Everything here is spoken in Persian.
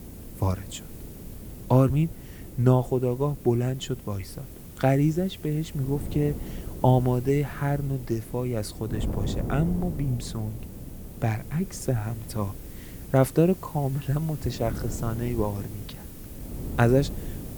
وارد شد آرمین ناخداگاه بلند شد وایساد غریزش بهش میگفت که آماده هر نوع دفاعی از خودش باشه اما بیمسونگ برعکس همتا رفتار کاملا متشخصانه ای آرمین کرد ازش